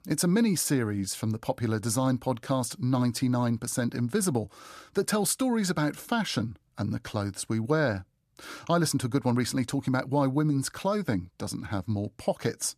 It's a mini series from the popular design podcast 99% Invisible that tells stories about fashion and the clothes we wear. I listened to a good one recently talking about why women's clothing doesn't have more pockets.